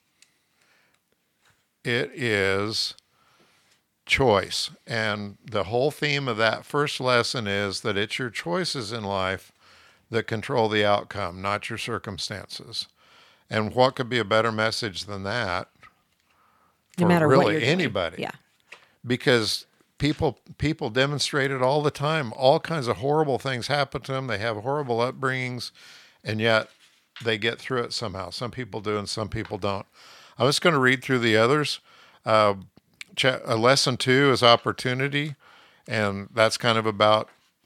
it is choice and the whole theme of that first lesson is that it's your choices in life that control the outcome not your circumstances and what could be a better message than that for no matter really what you're anybody, yeah. Because people people demonstrate it all the time. All kinds of horrible things happen to them. They have horrible upbringings, and yet they get through it somehow. Some people do, and some people don't. I'm just going to read through the others. Uh, ch- uh, lesson two is opportunity, and that's kind of about